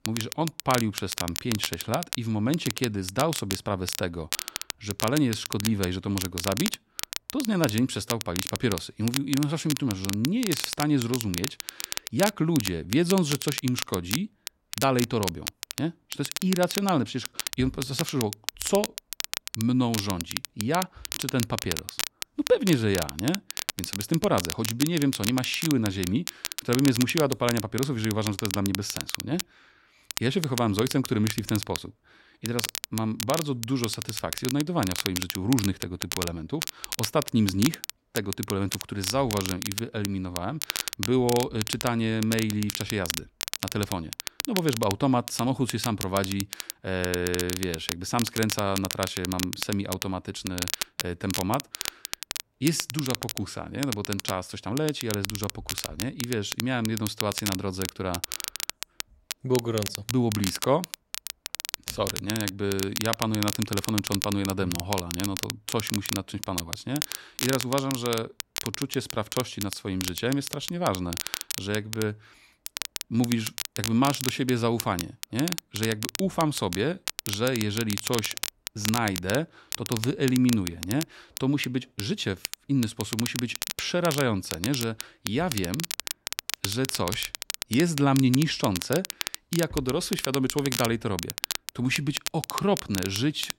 Mówi, że on palił przez tam 5-6 lat i w momencie, kiedy zdał sobie sprawę z tego, że palenie jest szkodliwe i że to może go zabić, to z dnia na dzień przestał palić papierosy. I, mówił, i masz tłumaczy, on zawsze mi tłumaczył, że nie jest w stanie zrozumieć, jak ludzie, wiedząc, że coś im szkodzi, dalej to robią. Nie? Że to jest irracjonalne. Przecież... I on po zawsze mówił, co Mną rządzi. Ja czy ten papieros? No pewnie, że ja, nie? Więc sobie z tym poradzę. Choćby nie wiem, co, nie ma siły na ziemi, która by mnie zmusiła do palenia papierosów, jeżeli uważam, że to jest dla mnie bez sensu, nie? Ja się wychowałem z ojcem, który myśli w ten sposób. I teraz mam bardzo dużo satysfakcji odnajdowania w swoim życiu różnych tego typu elementów. Ostatnim z nich, tego typu elementów, który zauważyłem i wyeliminowałem, było czytanie maili w czasie jazdy. Na telefonie. No bo wiesz, bo automat, samochód się sam prowadzi, e, wiesz, jakby sam skręca na trasie, mam semiautomatyczny automatyczny e, tempomat. Jest duża pokusa, nie? No bo ten czas coś tam leci, ale jest duża pokusa, nie? I wiesz, i miałem jedną sytuację na drodze, która. Było gorąco. Było blisko. Sorry, nie? Jakby ja panuję nad tym telefonem, czy on panuje nade mną? No. Hola, nie? No to coś musi nad czymś panować, nie? I teraz uważam, że poczucie sprawczości nad swoim życiem jest strasznie ważne, że jakby. Mówisz, jakby masz do siebie zaufanie, nie? że jakby ufam sobie, że jeżeli coś znajdę, to to wyeliminuję. Nie? To musi być życie w inny sposób musi być przerażające, nie? że ja wiem, że coś jest dla mnie niszczące i jako dorosły świadomy człowiek dalej to robię. To musi być okropne żyć